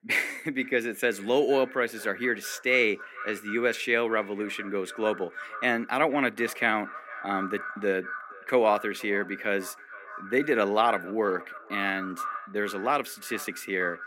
because it says low oil prices are here to stay as the U.S. shale revolution goes global. And I don't want to discount um, the the co-authors here because they did a lot of work and there's a lot of statistics here